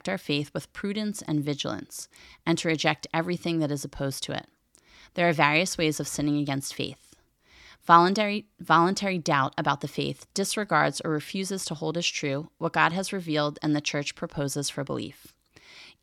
our faith with prudence and vigilance, and to reject everything that is opposed to it. There are various ways of sinning against faith. Voluntary, voluntary doubt about the faith disregards or refuses to hold as true what God has revealed and the Church proposes for belief.